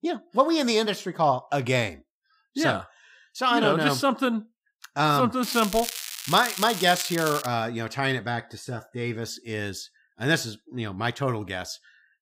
yeah. You know, what we in the industry call a game. Yeah. So, so I you don't know. Just know. Something, um, something simple. My my guess here, uh, you know, tying it back to Seth Davis is, and this is, you know, my total guess.